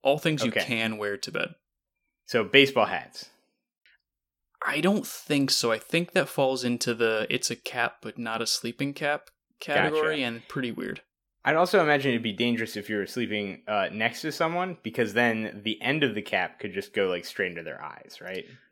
All things okay. you can wear to bed. So baseball hats. I don't think so. I think that falls into the it's a cap but not a sleeping cap category gotcha. and pretty weird. I'd also imagine it'd be dangerous if you were sleeping uh, next to someone, because then the end of the cap could just go, like, straight into their eyes, right?